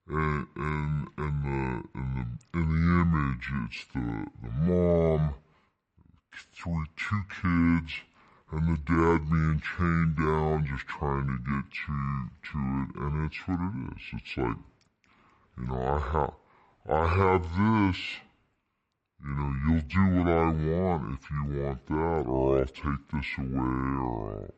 And in and, and the, and the, and the image, it's the, the mom, three two kids, and the dad being chained down just trying to get to, to it. And it's what it is. It's like, you know, I, ha- I have this. You know, you'll do what I want if you want that, or I'll take this away, or I'll,